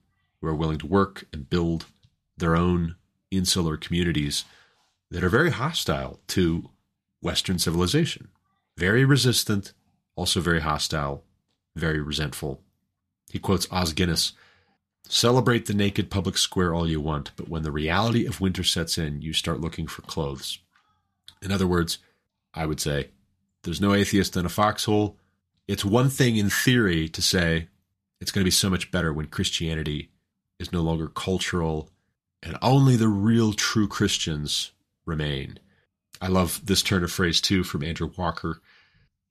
who are willing to work and build their own insular communities that are very hostile to Western civilization. Very resistant, also very hostile, very resentful. He quotes Oz Guinness: celebrate the naked public square all you want, but when the reality of winter sets in, you start looking for clothes. In other words, I would say there's no atheist in a foxhole. It's one thing in theory to say it's going to be so much better when Christianity is no longer cultural and only the real true Christians remain. I love this turn of phrase too from Andrew Walker.